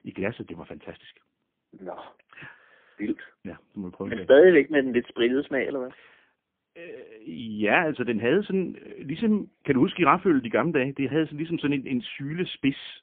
i glasset. Det var fantastisk. Nå, ja. vildt. Ja, du må prøve Men med. stadigvæk med den lidt spredede smag, eller hvad? Øh, ja, altså den havde sådan, ligesom, kan du huske i Rafføl de gamle dage, det havde sådan, ligesom sådan en, en syle spids